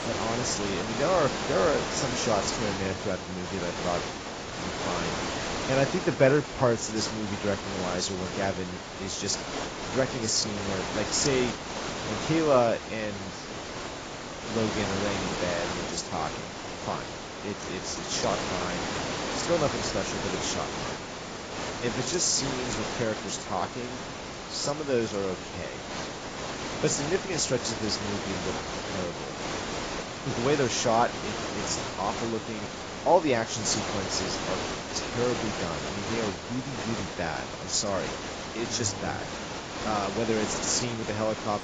but honestly i mean there are there are some shots here and there throughout the movie that i thought were fine and i think the better parts of this movie directing wise are when gavin is just directing a scene where like say when kayla and logan are laying in bed and they're just talking fine it's it's it's shot fine still nothing special but it's shot fine if it's just scenes with characters talking some of those are okay but significant stretches of this movie look terrible. With the way they're shot, it, it's awful looking. All the action sequences are terribly done. I mean, they are really, really bad. I'm sorry. It's they just are. bad. Uh, whether it's the scene with the